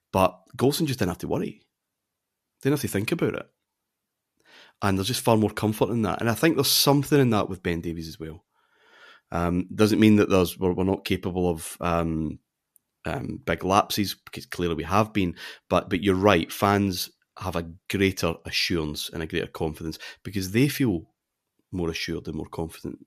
But Golson just didn't have to worry, didn't have to think about it. And there's just far more comfort in that. And I think there's something in that with Ben Davies as well. Um, doesn't mean that we're, we're not capable of um, um, big lapses, because clearly we have been. But But you're right, fans have a greater assurance and a greater confidence because they feel. More assured and more confident